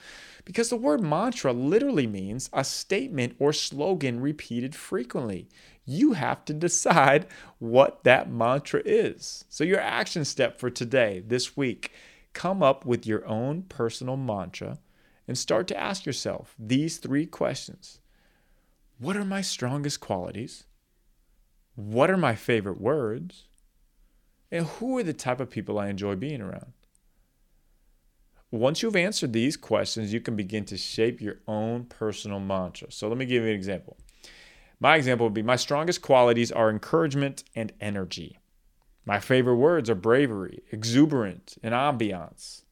Because the word mantra literally means a statement or slogan repeated frequently. You have to decide what that mantra is. So, your action step for today, this week, come up with your own personal mantra and start to ask yourself these three questions What are my strongest qualities? What are my favorite words? and who are the type of people i enjoy being around once you've answered these questions you can begin to shape your own personal mantra so let me give you an example my example would be my strongest qualities are encouragement and energy my favorite words are bravery exuberant and ambiance